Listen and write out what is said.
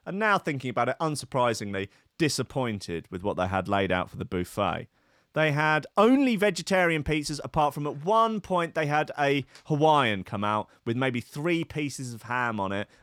and now thinking about it unsurprisingly, disappointed with what they had laid out for the buffet. They had only vegetarian pizzas, apart from at one point they had a Hawaiian come out with maybe three pieces of ham on it